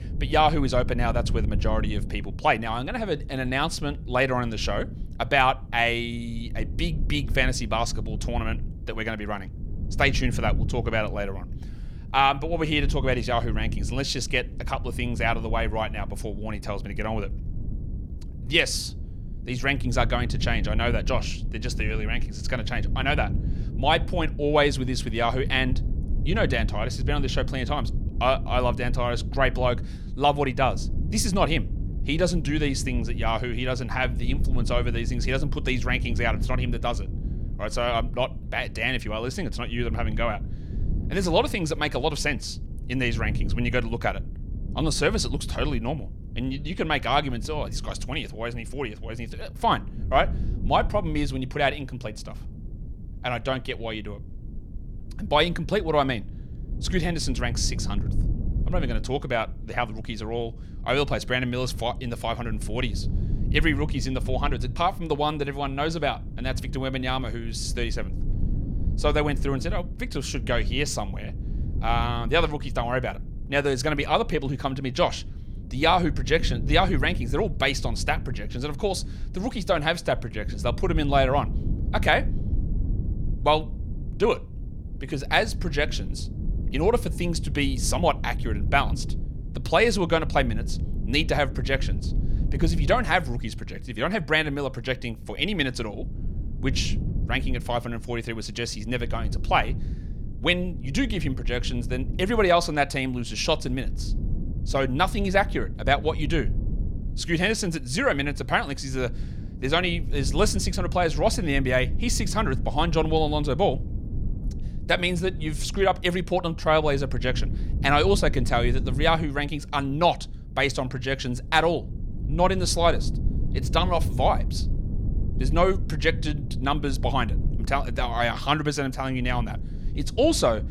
but Yahoo is open now. That's where the majority of people play. Now I'm going to have a, an announcement later on in the show. About a, a big, big fantasy basketball tournament that we're going to be running. Stay tuned for that. We'll talk about it later on. Um, but what we're here to talk about is Yahoo rankings. And let's just get a couple of things out of the way right now before Warney tells me to get on with it. Yes, these rankings are going to change. I know that. Josh, they're just the early rankings. It's going to change. I know that. My point always with this with Yahoo, and you know Dan Titus, he's been on this show plenty of times. I, I love Dan Titus, great bloke. Love what he does. This is not him. He doesn't do these things at Yahoo. He doesn't have the influence over these things. He doesn't put these rankings out. It's not him that does it. All right, so I'm not bat Dan. If you are listening, it's not you that I'm having a go out. And there's a lot of things that make a lot of sense in these rankings when you go to look at it on the service. It looks totally normal, and you, you can make arguments. Oh, this guy's twentieth. Why isn't he fortieth? Why isn't he? 30? Fine. Right. My problem is when you put out incomplete stuff, and I don't get why you do it. And by incomplete, what do I mean? Scoot Henderson's ranks six hundredth. I'm not even going to talk about the, how the rookies are all over the place. Brandon Miller's in the 540s. Every rookie's in the 400s, apart from the one that everyone knows about, and that's Victor Webanyama, who's 37th. So they went through and said, "Oh, Victor should go here somewhere." Uh, the other rookies don't worry about it. Now there's going to be other people who come to me, Josh. The Yahoo projection, the Yahoo rankings—they're all based on stat projections, and of course, the rookies don't have stat projections. They'll put them in later on. Okay. Well, do it because as projections. In order for things to be somewhat accurate and balanced, the players who are going to play minutes need to have projections. Because if you don't have rookies projected, if you don't have Brandon Miller projecting for any minutes at all, which ranking at 543 would suggest he's never going to play, when you do give him projections, then everybody else on that team loses shots and minutes. So nothing is accurate about what you do. Scoot Henderson's at zero minutes, apparently, because there's only there's less than 600 players Ross in the NBA. He's 600th behind John Wall and Lonzo Ball. That means that you've screwed up every Portland Trailblazer projection, and I also can tell you that the Riyyahu rankings are not based on projections at all—not in the slightest. It's done off vibes. There's no projected numbers behind it. I'm telling you 100%. I'm telling you now on that. It's also